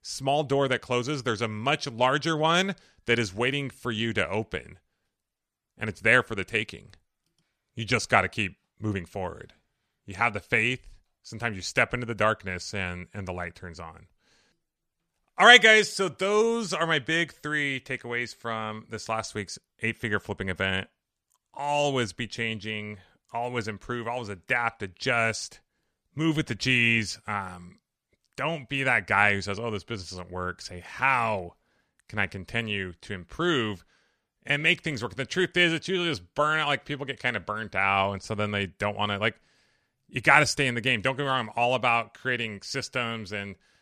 small door that closes, there's a much larger one that is waiting for you to open. And it's there for the taking. You just got to keep moving forward. You have the faith. Sometimes you step into the darkness and, and the light turns on. All right, guys. So those are my big three takeaways from this last week's eight figure flipping event. Always be changing. Always improve, always adapt, adjust, move with the G's. Um, don't be that guy who says, Oh, this business doesn't work. Say, how can I continue to improve and make things work? The truth is it's usually just burn out like people get kinda of burnt out and so then they don't wanna like you gotta stay in the game. Don't go wrong, I'm all about creating systems and